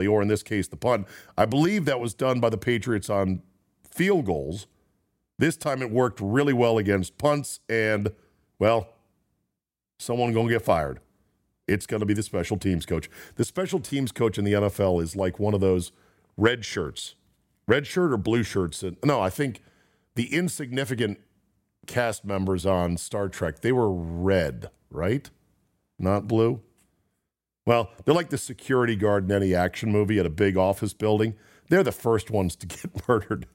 or in this case, the punt. I believe that was done by the Patriots on field goals. This time it worked really well against punts and, well, someone going to get fired. It's going to be the special teams coach. The special teams coach in the NFL is like one of those red shirts. Red shirt or blue shirts? No, I think the insignificant cast members on Star Trek, they were red, right? Not blue? well they're like the security guard in any action movie at a big office building they're the first ones to get murdered